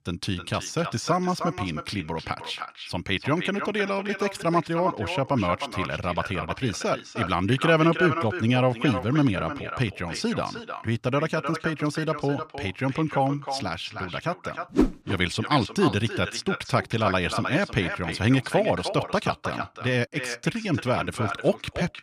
tillsammans med pin, klibbor och patch. Som Patreon kan du ta del av lite extra material och köpa merch till rabatterade priser. Ibland dyker även upp utlottningar av skivor med mera på Patreon-sidan. Du hittar Döda Kattens Patreon-sida på patreon.com slash Dodakatten. Jag vill som alltid rikta ett stort tack till alla er som är Patreons och hänger kvar och stöttar katten. Det är extremt värdefullt och